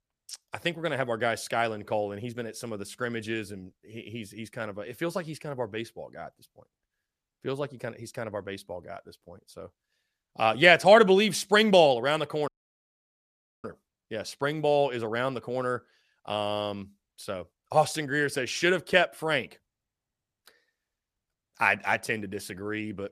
i think we're going to have our guy Skyland cole and he's been at some of the scrimmages and he, he's he's kind of a – it feels like he's kind of our baseball guy at this point feels like he kind of he's kind of our baseball guy at this point so uh, yeah it's hard to believe spring ball around the corner yeah spring ball is around the corner um, so austin greer says should have kept frank I, I tend to disagree but